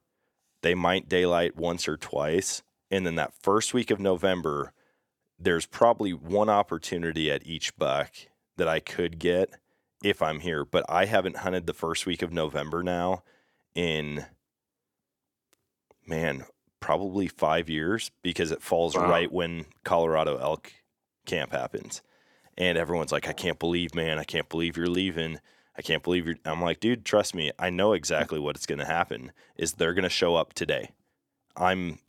they might daylight once or twice and then that first week of november there's probably one opportunity at each buck that i could get if i'm here but i haven't hunted the first week of november now in man probably five years because it falls wow. right when colorado elk camp happens and everyone's like i can't believe man i can't believe you're leaving i can't believe you're i'm like dude trust me i know exactly what it's going to happen is they're going to show up today i'm